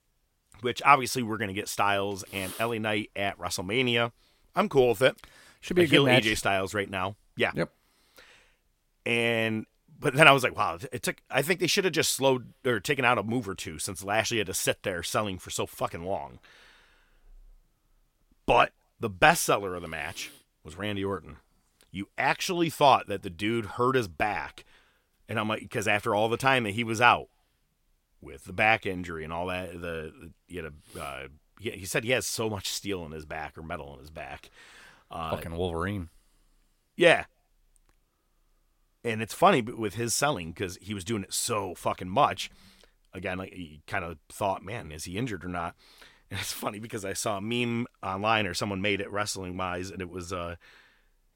Which obviously we're gonna get Styles and LA Knight at WrestleMania. I'm cool with it. Should be I a good feel match. EJ Styles right now. Yeah. Yep. And but then I was like, wow, it took. I think they should have just slowed or taken out a move or two since Lashley had to sit there selling for so fucking long. But the best seller of the match was Randy Orton. You actually thought that the dude hurt his back, and I'm like, because after all the time that he was out. With the back injury and all that, the, the he had a uh, he, he said he has so much steel in his back or metal in his back. Uh, fucking Wolverine. And, yeah. And it's funny but with his selling because he was doing it so fucking much. Again, like he kind of thought, man, is he injured or not? And it's funny because I saw a meme online or someone made it wrestling wise, and it was a. Uh,